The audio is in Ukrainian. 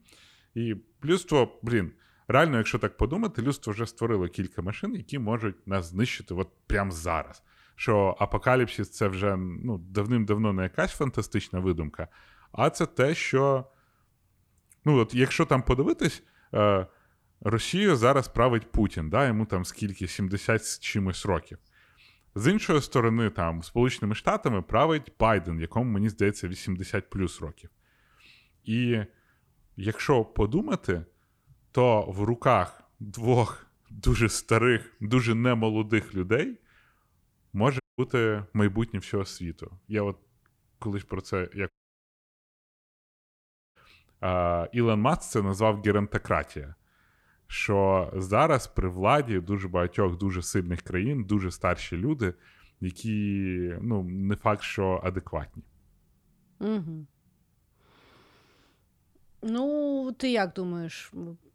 І плюс, блін, реально, якщо так подумати, людство вже створило кілька машин, які можуть нас знищити от прям зараз. Що апокаліпсис — це вже ну, давним-давно не якась фантастична видумка, а це те, що. Ну, от якщо там подивитись, Росію зараз править Путін, да, йому там скільки, 70 з чимось років. З іншої сторони, там, Сполученими Штатами править Байден, якому мені здається, 80 плюс років. І якщо подумати, то в руках двох дуже старих, дуже немолодих людей може бути майбутнє всього світу. Я от колись про це якось Той... Ілон Мац це назвав геронтократія, Що зараз при владі дуже багатьох дуже сильних країн дуже старші люди, які ну, не факт, що адекватні. Угу. Ну, ти як думаєш,